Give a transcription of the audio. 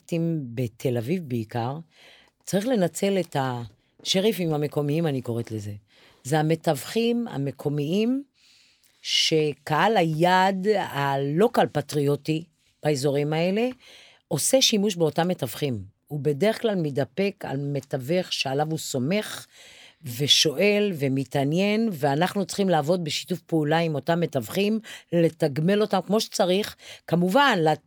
בתל אביב בעיקר, צריך לנצל את ה... שריפים המקומיים אני קוראת לזה, זה המתווכים המקומיים שקהל היעד הלא קל פטריוטי באזורים האלה עושה שימוש באותם מתווכים, הוא בדרך כלל מתדפק על מתווך שעליו הוא סומך. ושואל ומתעניין ואנחנו צריכים לעבוד בשיתוף פעולה עם אותם מתווכים, לתגמל אותם כמו שצריך, כמובן לה,